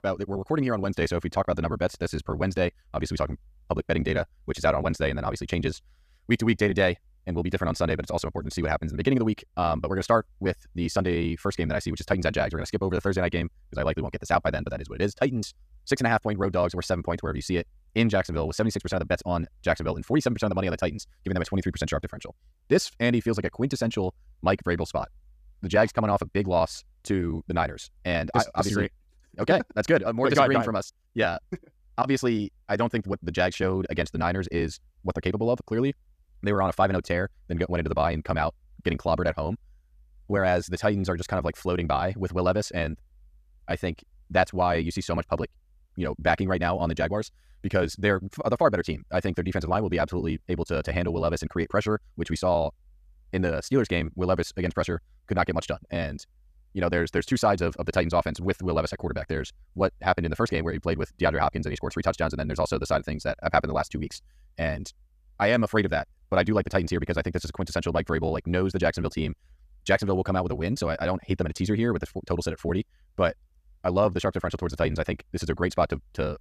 about that we're recording here on Wednesday. So if we talk about the number of bets, this is per Wednesday. Obviously, we're talking public betting data, which is out on Wednesday, and then obviously changes. Week to week, day to day, and will be different on Sunday, but it's also important to see what happens in the beginning of the week. Um, but we're going to start with the Sunday first game that I see, which is Titans at Jags. We're going to skip over the Thursday night game because I likely won't get this out by then, but that is what it is. Titans, six and a half point road dogs or seven points wherever you see it in Jacksonville with 76% of the bets on Jacksonville and 47% of the money on the Titans, giving them a 23% sharp differential. This, Andy, feels like a quintessential Mike Vrabel spot the jags coming off a big loss to the niners and Dis- i obviously disagree. okay that's good uh, more but disagreeing go ahead, go ahead. from us yeah obviously i don't think what the jags showed against the niners is what they're capable of clearly they were on a 5-0 and o tear then go- went into the bye and come out getting clobbered at home whereas the titans are just kind of like floating by with will levis and i think that's why you see so much public, you know, backing right now on the Jaguars because they're the f- far better team. I think their defensive line will be absolutely able to to handle Will Levis and create pressure, which we saw in the Steelers game. Will Levis against pressure could not get much done, and you know, there's there's two sides of of the Titans' offense with Will Levis at quarterback. There's what happened in the first game where he played with DeAndre Hopkins and he scored three touchdowns, and then there's also the side of things that have happened in the last two weeks, and I am afraid of that. But I do like the Titans here because I think this is a quintessential Mike Vrabel. Like knows the Jacksonville team. Jacksonville will come out with a win, so I, I don't hate them in a teaser here with the total set at 40. But I love the sharp differential towards the Titans. I think this is a great spot to to